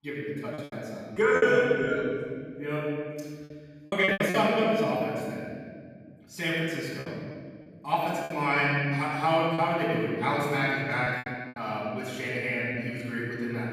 giving the touchdown Good. sign. Good, you know? yep, yep. Okay, let's talk about this offense then. San Francisco offensive line, how how how are they doing? Alex Mack is back uh, with Shanahan. He was great with him at,